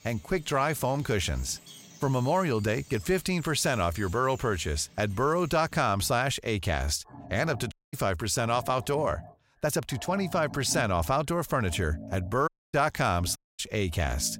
and quick-dry foam cushions. For Memorial Day, get 15% off your Burrow purchase at burrow.com acast and up to 25% off outdoor. That's up to 25% off outdoor furniture at burrow.com slash acast.